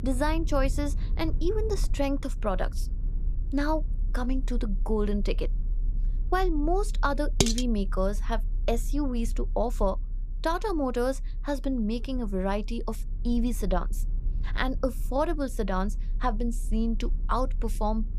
design choices, and even the strength of products. Now, coming to the golden ticket. While most other EV makers have SUVs to offer, Tata Motors has been making a variety of EV sedans. And affordable sedans have been seen to outperform